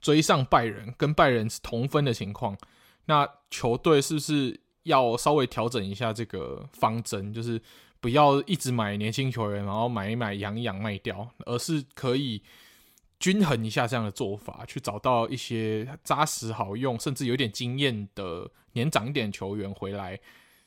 追上拜仁，跟拜仁是同分的情况，那球队是不是？要稍微调整一下这个方针，就是不要一直买年轻球员，然后买一买养一养卖掉，而是可以均衡一下这样的做法，去找到一些扎实好用，甚至有点经验的年长一点球员回来